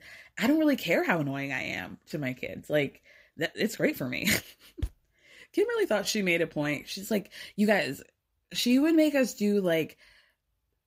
i don't really care how annoying i am to my kids like that it's great for me kim really thought she made a point she's like you guys she would make us do like